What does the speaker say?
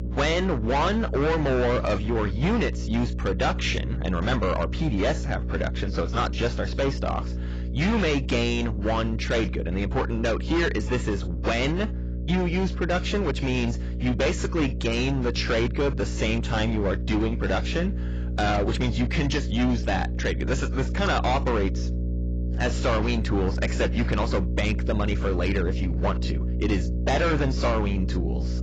when one or more of your units use production and remember our pds have production so it's not just our space docks you may gain one trade good and the important note here is this is when you use production, which means you basically gain the trade good the same time you are doing production, uh, which means you can just use that trade good. This is this kind of operates as Sarween tools, except you can also bank the money for later if you want to. It is better than Sarween tools